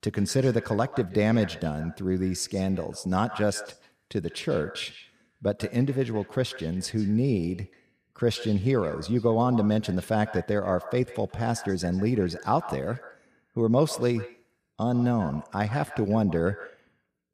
to consider the collective damage done through these scandals, not just to the church, but to individual Christians who need Christian heroes? You go on to mention the fact that there are faithful pastors and leaders out there who are mostly unknown. I have to wonder